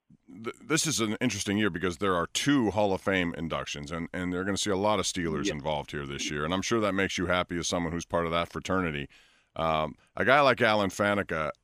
this. is an interesting year because there are two Hall of Fame inductions, and, and they're going to see a lot of Steelers yep. involved here this year. And I'm sure that makes you happy as someone who's part of that fraternity. Um, a guy like Alan Fanica,